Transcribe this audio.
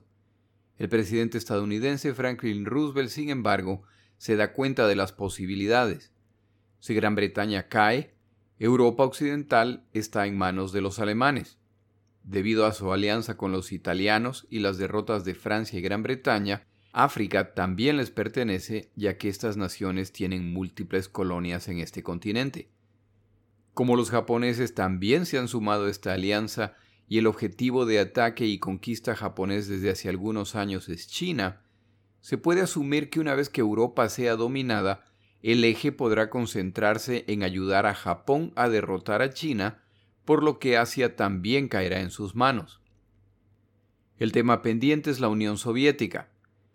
El presidente estadounidense Franklin Roosevelt, sin embargo, se da cuenta de las posibilidades. Si Gran Bretaña cae, Europa Occidental está en manos de los alemanes. Debido a su alianza con los italianos y las derrotas de Francia y Gran Bretaña, África también les pertenece, ya que estas naciones tienen múltiples colonias en este continente. Como los japoneses también se han sumado a esta alianza, y el objetivo de ataque y conquista japonés desde hace algunos años es China, se puede asumir que una vez que Europa sea dominada, el eje podrá concentrarse en ayudar a Japón a derrotar a China, por lo que Asia también caerá en sus manos. El tema pendiente es la Unión Soviética.